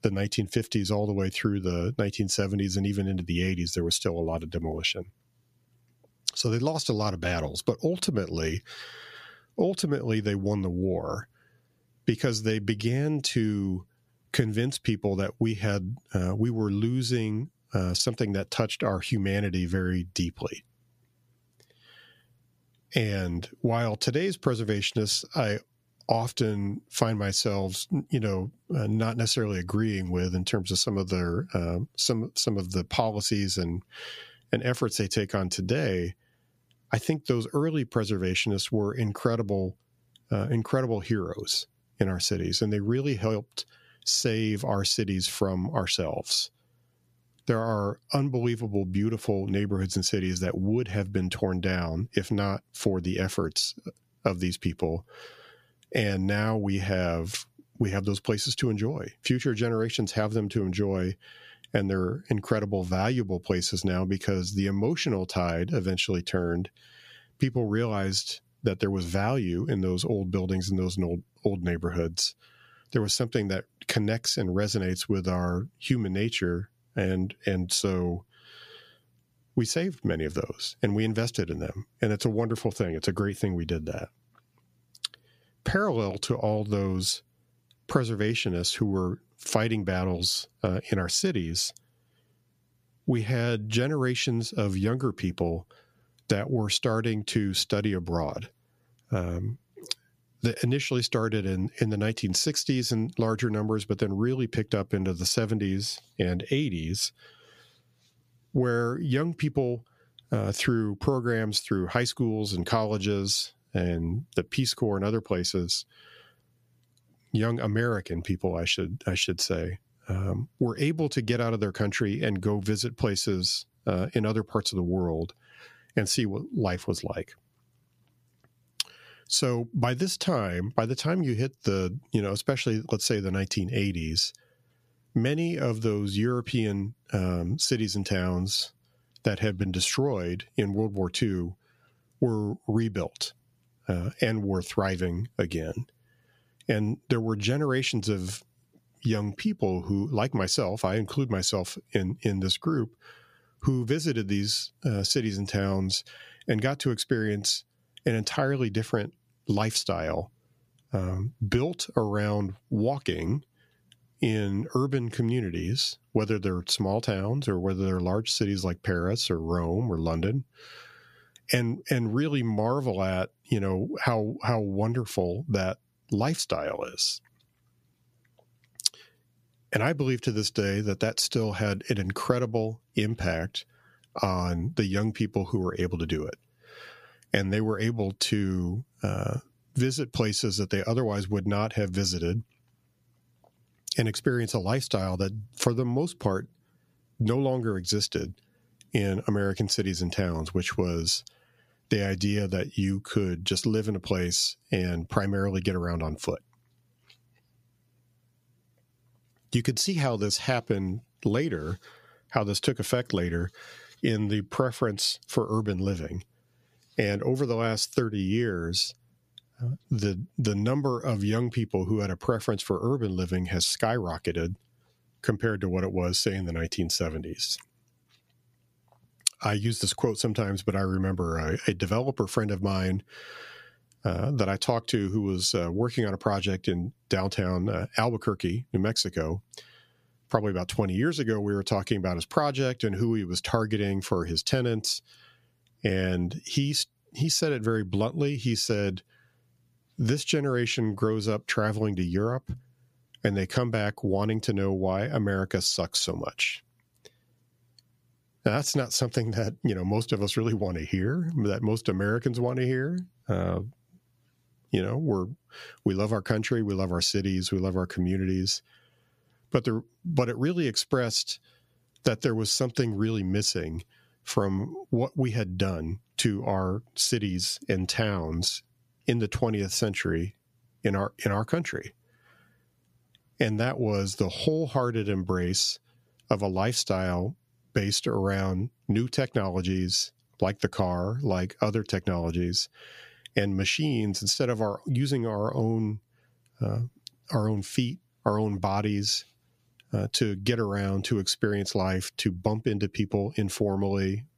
the, the 1950s, all the way through the 1970s, and even into the 80s. There was still a lot of demolition. So they lost a lot of battles, but ultimately, ultimately, they won the war because they began to convince people that we had uh, we were losing. Uh, something that touched our humanity very deeply. And while today's preservationists, I often find myself, you know, uh, not necessarily agreeing with in terms of some of their, uh, some, some of the policies and, and efforts they take on today. I think those early preservationists were incredible, uh, incredible heroes in our cities and they really helped save our cities from ourselves there are unbelievable beautiful neighborhoods and cities that would have been torn down if not for the efforts of these people and now we have we have those places to enjoy future generations have them to enjoy and they're incredible valuable places now because the emotional tide eventually turned people realized that there was value in those old buildings and those old old neighborhoods there was something that connects and resonates with our human nature and and so we saved many of those and we invested in them and it's a wonderful thing it's a great thing we did that parallel to all those preservationists who were fighting battles uh, in our cities we had generations of younger people that were starting to study abroad um that initially started in, in the 1960s in larger numbers, but then really picked up into the 70s and 80s, where young people, uh, through programs through high schools and colleges and the Peace Corps and other places, young American people, I should I should say, um, were able to get out of their country and go visit places uh, in other parts of the world and see what life was like so by this time, by the time you hit the, you know, especially, let's say the 1980s, many of those european um, cities and towns that had been destroyed in world war ii were rebuilt uh, and were thriving again. and there were generations of young people who, like myself, i include myself in, in this group, who visited these uh, cities and towns and got to experience an entirely different, lifestyle um, built around walking in urban communities whether they're small towns or whether they're large cities like Paris or Rome or London and and really marvel at you know how how wonderful that lifestyle is and I believe to this day that that still had an incredible impact on the young people who were able to do it and they were able to, uh, visit places that they otherwise would not have visited and experience a lifestyle that, for the most part, no longer existed in American cities and towns, which was the idea that you could just live in a place and primarily get around on foot. You could see how this happened later, how this took effect later in the preference for urban living. And over the last 30 years, the, the number of young people who had a preference for urban living has skyrocketed compared to what it was, say, in the 1970s. I use this quote sometimes, but I remember a, a developer friend of mine uh, that I talked to who was uh, working on a project in downtown uh, Albuquerque, New Mexico. Probably about 20 years ago, we were talking about his project and who he was targeting for his tenants. And he he said it very bluntly. He said, "This generation grows up traveling to Europe, and they come back wanting to know why America sucks so much." Now, that's not something that you know most of us really want to hear, that most Americans want to hear. Uh, you know, we're we love our country, we love our cities, we love our communities. but there, But it really expressed that there was something really missing from what we had done to our cities and towns in the 20th century in our in our country and that was the wholehearted embrace of a lifestyle based around new technologies like the car like other technologies and machines instead of our using our own uh, our own feet our own bodies uh, to get around to experience life to bump into people informally